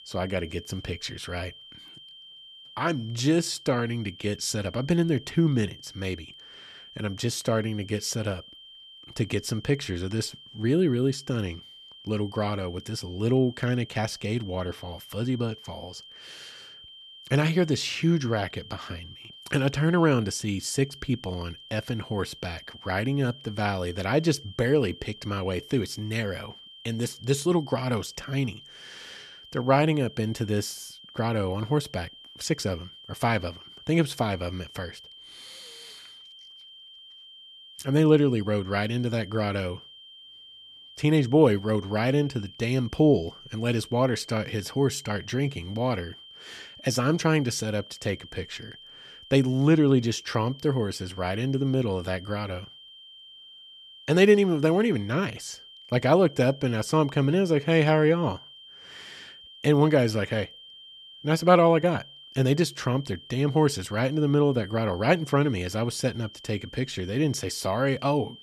So I got to get some pictures, right? I'm just starting to get set up. I've been in there two minutes, maybe, and I'm just starting to get set up to get some pictures of this really, really stunning little grotto with this little kind of cascade waterfall, fuzzy butt falls. And I hear this huge racket behind me, and I turn around to see six people on effing horseback riding up the valley that I just barely picked my way through. It's narrow, and this this little grotto's tiny. They're riding up into this grotto on horseback. Six of them, or five of them. I think it was five of them at first. And they literally rode right into that grotto. Teenage boy rode right into the damn pool and let his water start his horse start drinking water as i'm trying to set up to take a picture they literally just tromped their horses right into the middle of that grotto and they didn't even they weren't even nice like i looked up and i saw them coming in i was like hey how are y'all and one guy's like hey and that's about all i got and they just tromped their damn horses right into the middle of that grotto right in front of me as i was setting up to take a picture they didn't say sorry oh